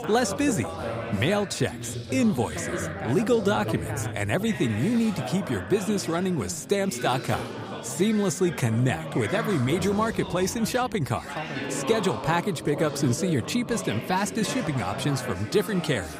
less busy. Mail checks, invoices, legal documents, and everything you need to keep your business running with Stamps.com seamlessly connect with every major marketplace and shopping cart. Schedule package pickups and see your cheapest and fastest shipping options from different